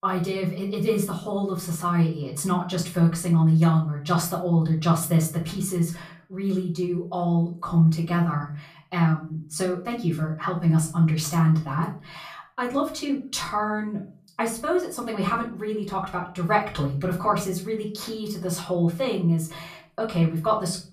idea of, it, it is the whole of society. It's not just focusing on the young or just the old or just this. The pieces really do all come together. Um, so thank you for helping us understand that. I'd love to turn i suppose it's something we haven't really talked about directly but of course is really key to this whole thing is okay we've got this